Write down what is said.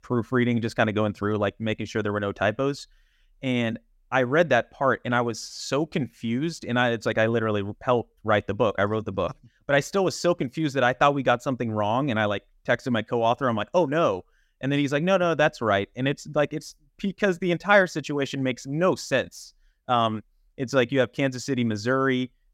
proofreading just kind of going through, like, making sure there were no typos, and I read that part, and I was so confused, and I, it's like, I literally helped write the book, I wrote the book, but I still was so confused that I thought we got something wrong, and I, like, texted my co-author, I'm like, oh, no, and then he's like, no, no, that's right, and it's, like, it's because the entire situation makes no sense, um, it's like you have Kansas City, Missouri.